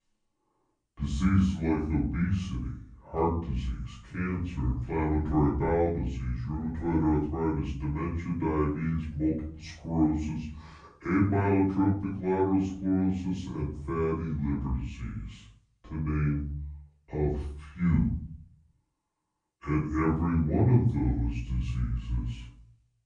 diseases like obesity heart disease cancer inflammatory bowel disease rheumatoid arthritis dementia diabetes multiple sclerosis amyotrophic lateral sclerosis and fatty liver disease to name a few and every one of those diseases